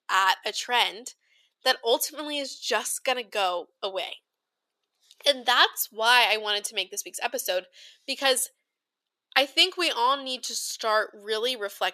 at a trend that ultimately is just going to go away. And that's why I wanted to make this week's episode because i think we all need to start really